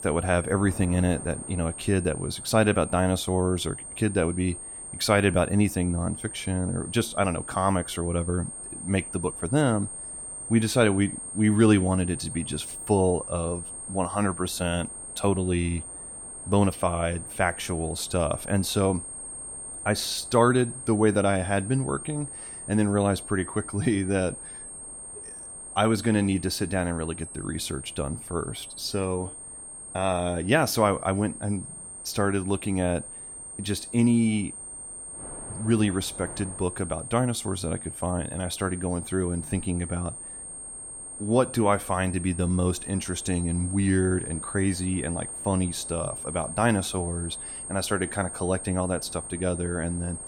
that would have everything in it that you know, a kid that was excited about dinosaurs or a kid that would be excited about anything nonfiction or just, I don't know comics or whatever, make the book for them. We decided we we really wanted it to be just full of 100% totally bona fide factual stuff, and so I started the way that I had been working, and then realized pretty quickly that I was going to need to sit down and really get the research done first. So, uh, yeah, so I, I went and started looking at just any really respected book about dinosaurs that I could find, and I started going through and thinking about what do i find to be the most interesting and weird and crazy and like funny stuff about dinosaurs and I started kind of collecting all that stuff together and then